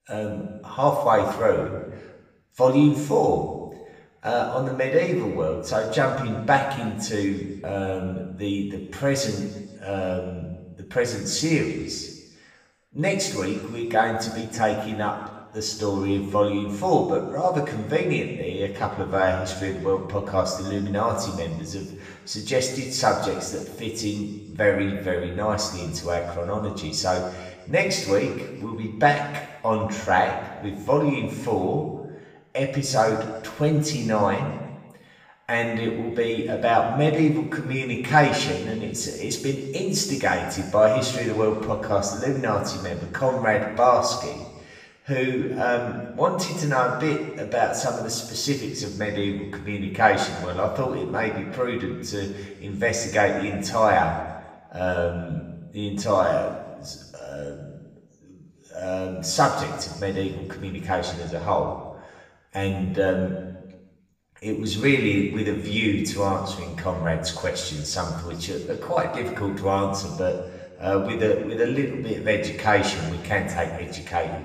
um, halfway through Volume Four uh, on the medieval world. So jumping back into um, the the present um, the present series. Next week, we're going to be taking up the story of Volume 4, but rather conveniently, a couple of our History of the World podcast the Illuminati members have suggested subjects that fit in very, very nicely into our chronology. So, next week, we'll be back on track with Volume 4, Episode 29. And it will be about medieval communication. And it's it's been instigated by History of the World podcast Illuminati member Conrad Barsky, who um, wanted to know a bit about some of the specifics of medieval communication. Well, I thought it may be prudent to investigate the entire, um, the entire uh, um, subject of medieval communication as a whole. And. Um, it was really with a view to answering Conrad's questions, some of which are quite difficult to answer. But uh, with, a, with a little bit of education, we can take